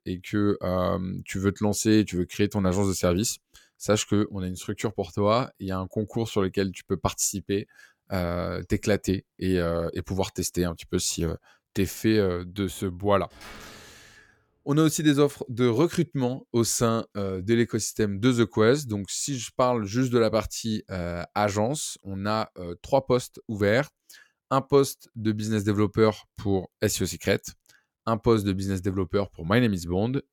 et que euh, tu veux te lancer, tu veux créer ton agence de service, sache qu'on a une structure pour toi. Il y a un concours sur lequel tu peux participer. Euh, t'éclater et, euh, et pouvoir tester un petit peu si euh, t'es fait euh, de ce bois là on a aussi des offres de recrutement au sein euh, de l'écosystème de The Quest donc si je parle juste de la partie euh, agence on a euh, trois postes ouverts un poste de business developer pour SEO Secret un poste de business developer pour My Name is Bond